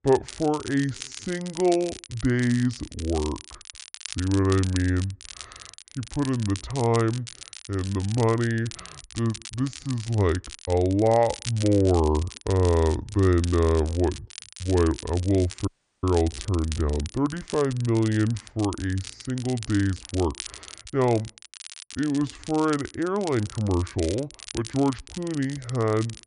but for a single day's work. See what I mean? He put in the time and the money. This is like a lot more uh, than uh, what what Will Ferrell turned down—thirty-five million for a single day's work. Now it was for an airline commercial but george clooney had